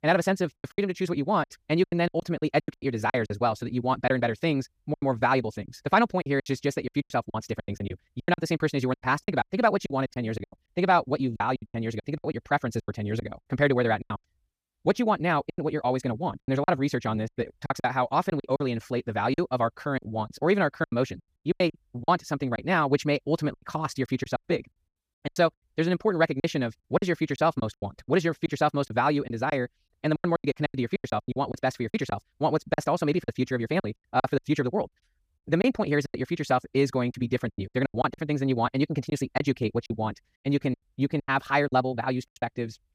and out of a sense of the freedom to choose what you want and you can then ultimately educate your desires as well so that you want better and better things more and more valuable things the final point here is just just that your future self wants different things than you you're not the same person as you were in the past think about it think about what you wanted 10 years ago think about what you valued 10 years ago think about what your preferences were 10 years ago compared to where they're at now what you want now isn't what you're always going to want. And there's a lot of research on this that talks about how often we overly inflate the value of our current wants or even our current emotions. You may want something right now, which may ultimately cost your future self big. And so there's an important recognition of what does your future self most want? What does your future self most value and desire? And the more and more you get connected to your future self and you want what's best for your future self, want what's best also maybe for the future of your family uh, for the future of the world the main point here is, is that your future self is going to be different than you they're going to want different things than you want and you can continuously educate what you want and you can you can have higher level values perspectives